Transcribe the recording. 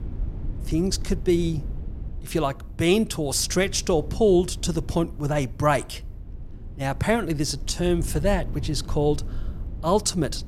things could be if you like, bent or stretched or pulled to the point where they break. Now, apparently, there's a term for that which is called ultimate